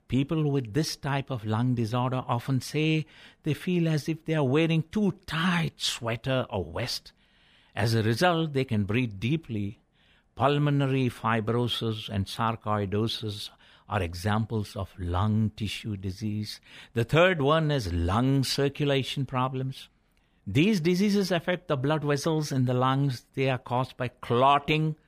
people with this type of lung disorder often say they feel as if they are wearing too tight sweater or vest as a result they can breathe deeply pulmonary fibrosis and sarcoidosis are examples of lung tissue disease the third one is lung circulation problems these diseases affect the blood vessels in the lungs. They are caused by clotting,